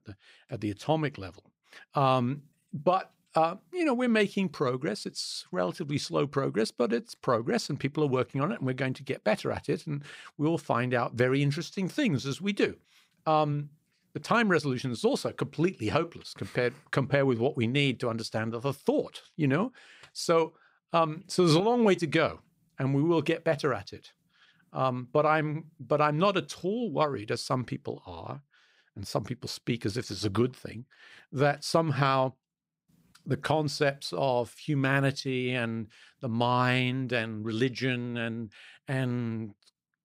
the at the atomic level um, but uh, you know we 're making progress it 's relatively slow progress, but it 's progress, and people are working on it and we 're going to get better at it and we will find out very interesting things as we do. Um, the time resolution is also completely hopeless compared, compared with what we need to understand the thought you know so um, so there's a long way to go, and we will get better at it um, but i'm but I'm not at all worried as some people are, and some people speak as if it's a good thing that somehow the concepts of humanity and the mind and religion and and